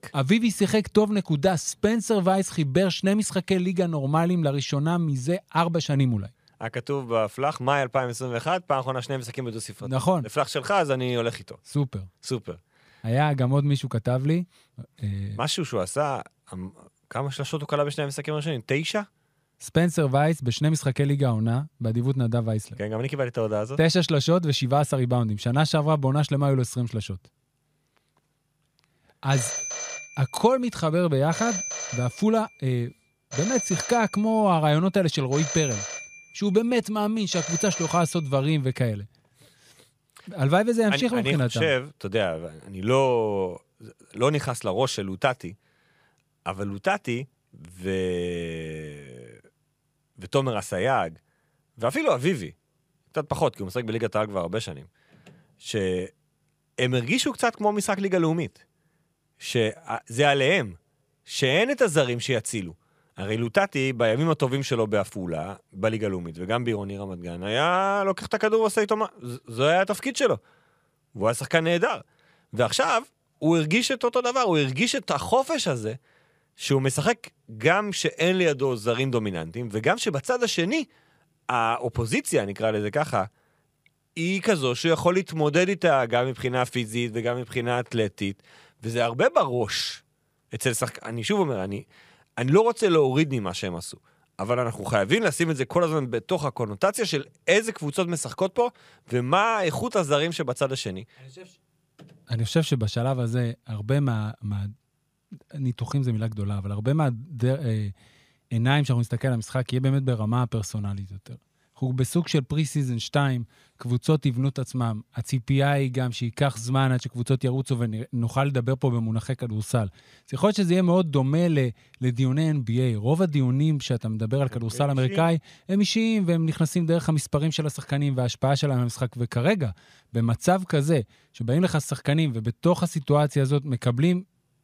אביבי שיחק טוב נקודה, ספנסר וייס חיבר שני משחקי ליגה נורמליים לראשונה מזה ארבע שנים אולי. הכתוב כתוב בפלאח, מאי 2021, פעם אחרונה שני משחקים בדו סיפון. נכון. בפלאח שלך, אז אני הולך איתו. סופר. סופר. היה גם עוד מישהו כתב לי... משהו שהוא עשה, כמה שלשות הוא כלל בשני המשחקים הראשונים? תשע? ספנסר וייס בשני משחקי ליגה העונה, באדיבות נדב וייסלר. כן, גם אני קיבלתי את ההודעה הזאת. תשע שלשות ושבע עשר ריבאונדים. שנה שעברה בעונה שלמה היו לו עשרים שלשות. אז הכל מתחבר ביחד, ועפולה אה, באמת שיחקה כמו הרעיונות האלה של רועי פרל. שהוא באמת מאמין שהקבוצה שלו יכולה לעשות דברים וכאלה. הלוואי וזה ימשיך מבחינתם. אני חושב, אתה יודע, אני לא, לא נכנס לראש של לוטטי, אבל לוטטי ו... ותומר אסייג, ואפילו אביבי, קצת פחות, כי הוא משחק בליגת כבר הרבה שנים, שהם הרגישו קצת כמו משחק ליגה לאומית, שזה עליהם, שאין את הזרים שיצילו. הרי לוטטי, בימים הטובים שלו בעפולה, בליגה הלאומית, וגם בירוני רמת גן, היה... לוקח את הכדור ועושה איתו מה... זה היה התפקיד שלו. והוא היה שחקן נהדר. ועכשיו, הוא הרגיש את אותו דבר, הוא הרגיש את החופש הזה, שהוא משחק גם שאין לידו זרים דומיננטיים, וגם שבצד השני, האופוזיציה, נקרא לזה ככה, היא כזו שהוא יכול להתמודד איתה, גם מבחינה פיזית וגם מבחינה אתלטית, וזה הרבה בראש אצל שחקן, אני שוב אומר, אני... אני לא רוצה להוריד ממה שהם עשו, אבל אנחנו חייבים לשים את זה כל הזמן בתוך הקונוטציה של איזה קבוצות משחקות פה ומה איכות הזרים שבצד השני. אני, ש... אני חושב שבשלב הזה, הרבה מה... מה... ניתוחים זה מילה גדולה, אבל הרבה מהעיניים ד... שאנחנו נסתכל על המשחק יהיה באמת ברמה הפרסונלית יותר. אנחנו בסוג של pre-season 2, קבוצות יבנו את עצמם. הציפייה היא גם שייקח זמן עד שקבוצות ירוצו ונוכל לדבר פה במונחי כדורסל. אז יכול להיות שזה יהיה מאוד דומה לדיוני ל- NBA. רוב הדיונים שאתה מדבר על כדורסל אמריקאי, הם אישיים והם נכנסים דרך המספרים של השחקנים וההשפעה שלהם על המשחק. וכרגע, במצב כזה, שבאים לך שחקנים ובתוך הסיטואציה הזאת מקבלים